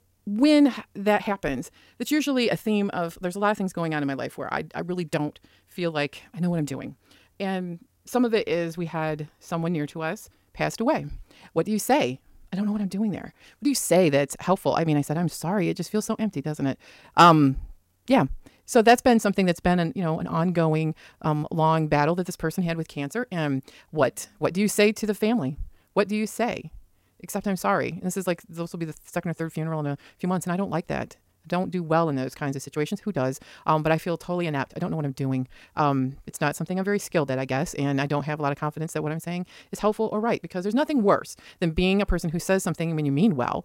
when that happens that's usually a theme of there's a lot of things going on in my life where i i really don't feel like i know what i'm doing and some of it is we had someone near to us passed away what do you say? I don't know what I'm doing there. What do you say that's helpful? I mean, I said I'm sorry. It just feels so empty, doesn't it? Um yeah. So that's been something that's been an, you know, an ongoing um long battle that this person had with cancer. And what what do you say to the family? What do you say? except i'm sorry and this is like this will be the second or third funeral in a few months and i don't like that i don't do well in those kinds of situations who does um, but i feel totally inept i don't know what i'm doing um it's not something i'm very skilled at i guess and i don't have a lot of confidence that what i'm saying is helpful or right because there's nothing worse than being a person who says something when you mean well